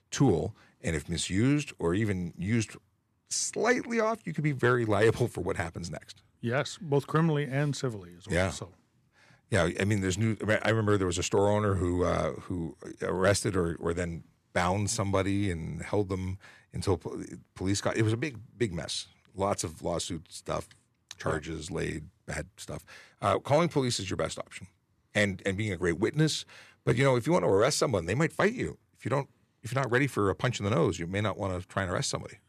tool, and if misused or even used slightly off, you could be very liable for what happens next. Yes, both criminally and civilly as well. Yeah. yeah I mean, there's new. I remember there was a store owner who, uh, who arrested or or then bound somebody and held them until police got. It was a big big mess. Lots of lawsuit stuff. Charges yeah. laid, bad stuff. Uh, calling police is your best option, and and being a great witness. But you know, if you want to arrest someone, they might fight you. If you don't, if you're not ready for a punch in the nose, you may not want to try and arrest somebody.